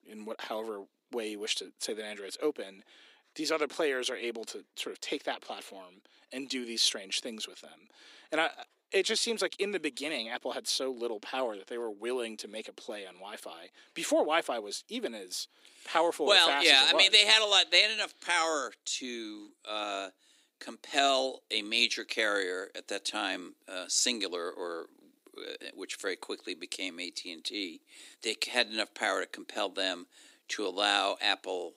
in wh- however way you wish to say that android is open these other players are able to sort of take that platform and do these strange things with them and I, it just seems like in the beginning apple had so little power that they were willing to make a play on wi-fi before wi-fi was even as powerful well, or fast yeah, as well yeah i mean they had a lot they had enough power to uh compel a major carrier at that time uh, singular or uh, which very quickly became at&t they had enough power to compel them to allow apple